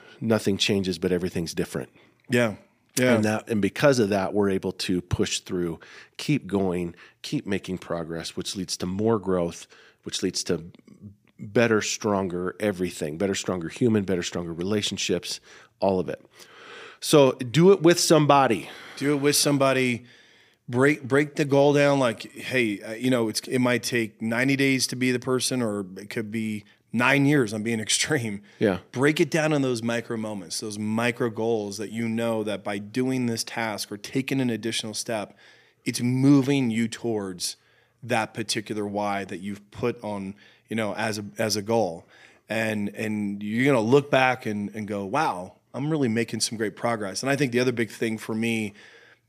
nothing changes, but everything's different. Yeah, yeah. And that, and because of that, we're able to push through, keep going, keep making progress, which leads to more growth, which leads to better, stronger everything, better, stronger human, better, stronger relationships, all of it so do it with somebody do it with somebody break, break the goal down like hey you know it's, it might take 90 days to be the person or it could be nine years on being extreme yeah break it down in those micro moments those micro goals that you know that by doing this task or taking an additional step it's moving you towards that particular why that you've put on you know as a, as a goal and and you're going to look back and, and go wow I'm really making some great progress. And I think the other big thing for me,